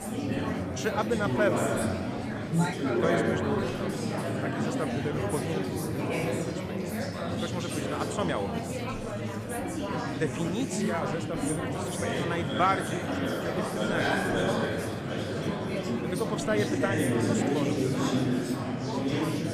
Czy aby na pewno, i to jest myśl dworkinowska, taki zestaw kryteriów powinien by, by, był być tutaj zastosowany? Ktoś może powiedzieć, no a co miało być zastosowane? No, definicja, zestaw kryteriów to jest coś takiego najbardziej, można powiedzieć, obiektywnego. Prawda? No tylko powstaje pytanie: kto stworzył tę definicję?